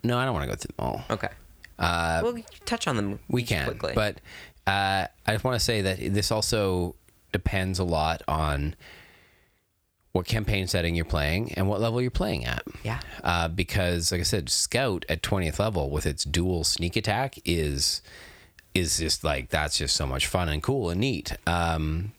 No, I don't want to go through them all. Okay, uh, we'll we can touch on them. We can, quickly. but uh, I just want to say that this also depends a lot on. What campaign setting you're playing and what level you're playing at? Yeah. Uh, because, like I said, Scout at twentieth level with its dual sneak attack is is just like that's just so much fun and cool and neat. Um,